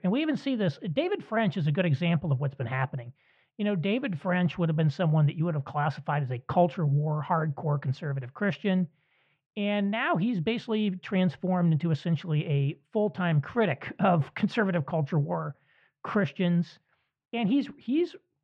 and we even see this david french is a good example of what's been happening you know david french would have been someone that you would have classified as a culture war hardcore conservative christian and now he's basically transformed into essentially a full-time critic of conservative culture war christians and he's he's